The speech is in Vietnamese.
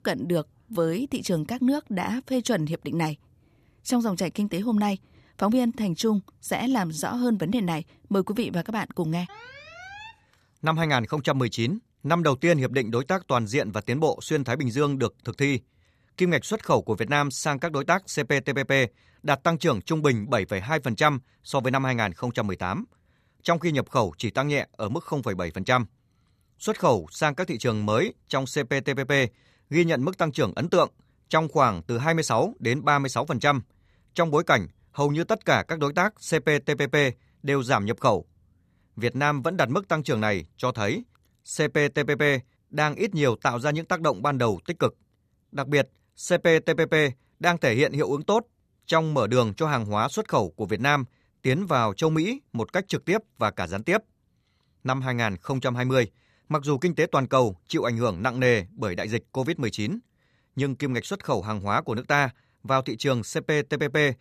cận được với thị trường các nước đã phê chuẩn hiệp định này. Trong dòng chảy kinh tế hôm nay, phóng viên Thành Trung sẽ làm rõ hơn vấn đề này. Mời quý vị và các bạn cùng nghe. Năm 2019, năm đầu tiên hiệp định Đối tác toàn diện và Tiến bộ xuyên Thái Bình Dương được thực thi, kim ngạch xuất khẩu của Việt Nam sang các đối tác CPTPP đạt tăng trưởng trung bình 7,2% so với năm 2018, trong khi nhập khẩu chỉ tăng nhẹ ở mức 0,7%. Xuất khẩu sang các thị trường mới trong CPTPP ghi nhận mức tăng trưởng ấn tượng trong khoảng từ 26 đến 36% trong bối cảnh hầu như tất cả các đối tác CPTPP đều giảm nhập khẩu. Việt Nam vẫn đạt mức tăng trưởng này cho thấy CPTPP đang ít nhiều tạo ra những tác động ban đầu tích cực. Đặc biệt, CPTPP đang thể hiện hiệu ứng tốt trong mở đường cho hàng hóa xuất khẩu của Việt Nam tiến vào châu Mỹ một cách trực tiếp và cả gián tiếp. Năm 2020 mặc dù kinh tế toàn cầu chịu ảnh hưởng nặng nề bởi đại dịch Covid-19, nhưng kim ngạch xuất khẩu hàng hóa của nước ta vào thị trường CPTPP